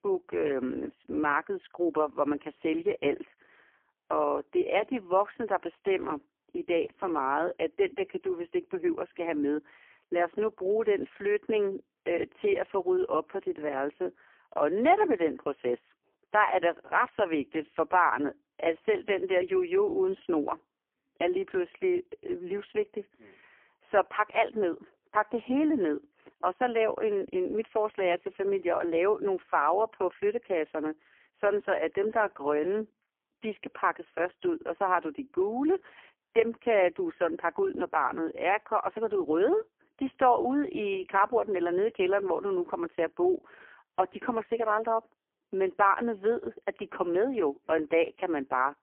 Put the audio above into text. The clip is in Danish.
hvor man kan sælge alt. Og det er de voksne, der bestemmer i dag for meget, at den, der kan du, hvis det ikke behøver, skal have med. Lad os nu bruge den flytning til at få ryddet op på dit værelse. Og netop i den proces. Der er det ret så vigtigt for barnet, at selv den der jo-jo uden snor er lige pludselig livsvigtig. Mm. Så pak alt ned. Pak det hele ned. Og så lav en, en mit forslag er til familier, at lave nogle farver på flyttekasserne, sådan så at dem, der er grønne, de skal pakkes først ud. Og så har du de gule, dem kan du sådan pakke ud, når barnet er. Og så kan du røde, de står ude i karborten eller nede i kælderen, hvor du nu kommer til at bo. Og de kommer sikkert aldrig op. Men barnet ved, at de kommer med jo, og en dag kan man bare